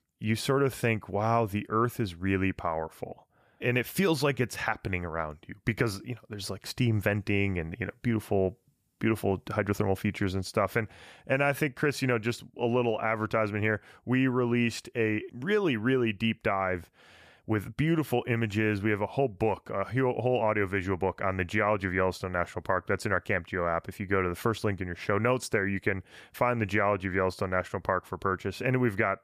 you sort of think wow the earth is really powerful and it feels like it's happening around you because you know there's like steam venting and you know beautiful beautiful hydrothermal features and stuff and and i think chris you know just a little advertisement here we released a really really deep dive with beautiful images. We have a whole book, a whole audiovisual book on the geology of Yellowstone National Park. That's in our Camp Geo app. If you go to the first link in your show notes there, you can find the geology of Yellowstone National Park for purchase. And we've got